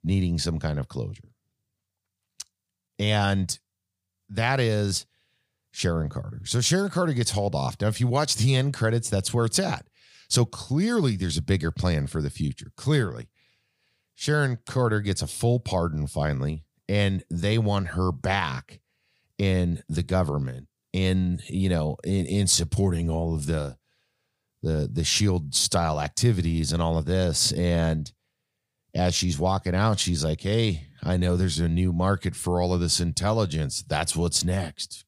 needing some kind of closure and that is sharon carter so sharon carter gets hauled off now if you watch the end credits that's where it's at so clearly there's a bigger plan for the future clearly sharon carter gets a full pardon finally and they want her back in the government in you know in, in supporting all of the, the the shield style activities and all of this and as she's walking out, she's like, hey, I know there's a new market for all of this intelligence. That's what's next